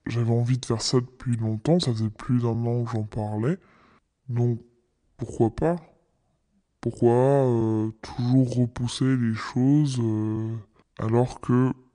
j'avais envie de faire ça depuis longtemps, ça faisait plus d'un an que j'en parlais. Donc pourquoi pas Pourquoi euh, toujours repousser les choses euh, alors que